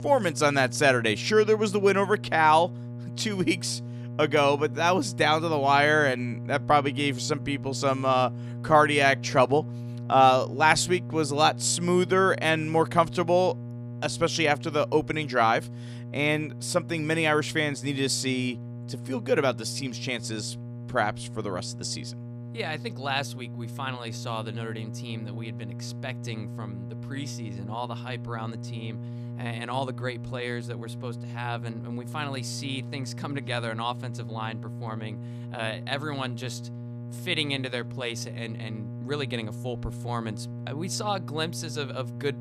on that Saturday. Sure, there was the win over Cal two weeks ago, but that was down to the wire and that probably gave some people some uh, cardiac trouble. Uh, last week was a lot smoother and more comfortable, especially after the opening drive, and something many Irish fans needed to see to feel good about this team's chances, perhaps for the rest of the season. Yeah, I think last week we finally saw the Notre Dame team that we had been expecting from the preseason, all the hype around the team and all the great players that we're supposed to have. And, and we finally see things come together an offensive line performing, uh, everyone just fitting into their place and, and really getting a full performance. We saw glimpses of, of good